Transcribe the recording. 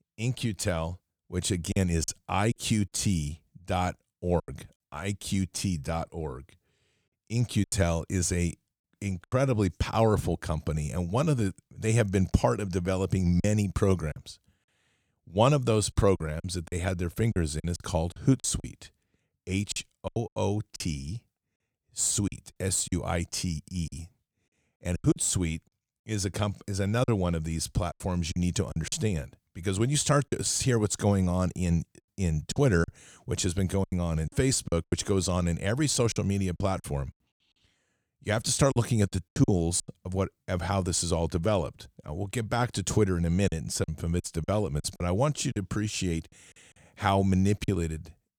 Incutel, which again is IQT.org. IQT.org. InQutel is an incredibly powerful company. And one of the, they have been part of developing many programs. One of those programs that they had their fingers in is called Hootsuite. H O O T Suite. S-U-I-T-E. And Hootsuite is a comp- is another one of these platforms you need to understand. Because when you start to hear what's going on in in Twitter, which has been going on in Facebook, which goes on in every social media platform, you have to start looking at the tools of what of how this is all developed. Now, we'll get back to Twitter in a minute and some of its developments, but I want you to appreciate how manipulated,